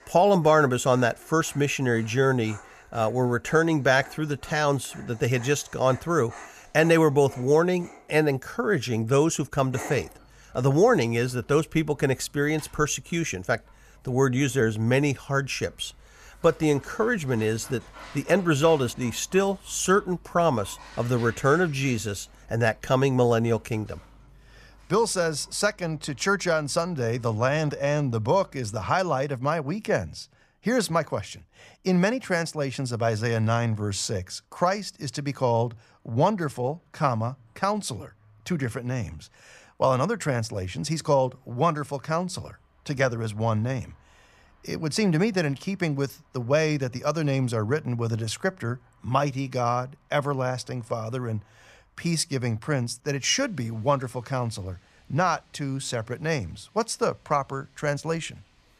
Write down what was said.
Paul and Barnabas, on that first missionary journey, uh, were returning back through the towns that they had just gone through, and they were both warning and encouraging those who've come to faith. The warning is that those people can experience persecution. In fact, the word used there is many hardships. But the encouragement is that the end result is the still certain promise of the return of Jesus and that coming millennial kingdom. Bill says Second to Church on Sunday, the land and the book is the highlight of my weekends. Here's my question In many translations of Isaiah 9, verse 6, Christ is to be called Wonderful, Counselor. Two different names while in other translations he's called wonderful counselor together as one name it would seem to me that in keeping with the way that the other names are written with a descriptor mighty god everlasting father and peace-giving prince that it should be wonderful counselor not two separate names what's the proper translation.